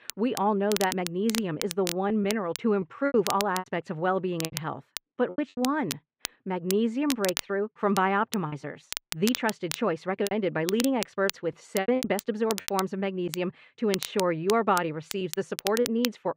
we all know that magnesium is the one mineral to improve all aspects of well being and health. But which one? Magnesium breakthrough from Bioptimizers, the trusted choice recommended by leading experts, with seven best-absorbed forms of magnesium to ensure your body receives the support it needs for